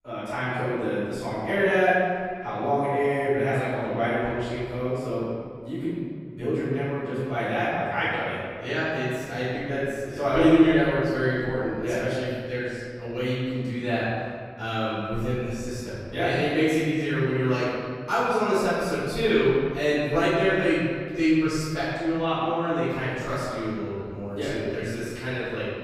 uh, time code the, the song aired at, how long it aired, but it has like all the writer publishing info. So, you can build your network just by that. Like I've done it. Yeah. It's, I think that's, so building least, your network is very important, yeah. especially if there's a way you can do that um, within the system. Yeah. It, it makes it easier when you're like, I was on this episode too. And right there, they, they respect you a lot more and they kind of trust you a little bit more yeah. too. There's this kind of like,